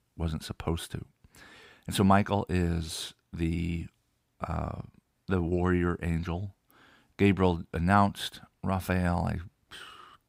wasn't supposed to. And so Michael is the uh, the warrior angel gabriel announced raphael i